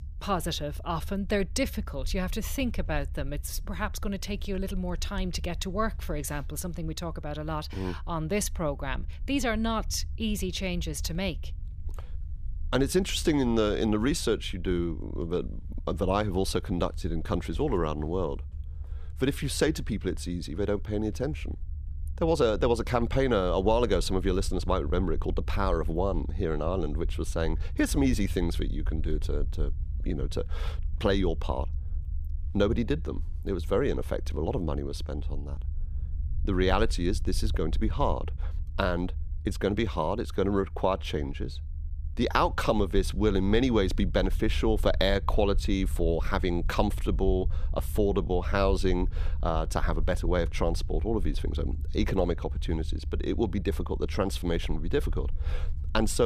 positive often they're difficult you have to think about them it's perhaps going to take you a little more time to get to work for example something we talk about a lot mm. on this program these are not easy changes to make and it's interesting in the in the research you do that, that I have also conducted in countries all around the world that if you say to people it's easy they don't pay any attention there was a there was a campaign a, a while ago some of your listeners might remember it called the power of one here in Ireland which was saying here's some easy things that you can do to, to You know, to play your part. Nobody did them. It was very ineffective. A lot of money was spent on that. The reality is, this is going to be hard. And it's going to be hard, it's going to require changes the outcome of this will in many ways be beneficial for air quality for having comfortable affordable housing uh, to have a better way of transport all of these things and economic opportunities but it will be difficult the transformation will be difficult and so